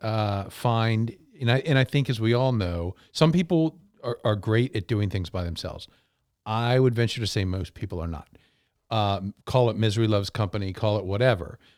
uh, find? And I and I think, as we all know, some people are, are great at doing things by themselves. I would venture to say most people are not. Um, call it misery loves company, call it whatever.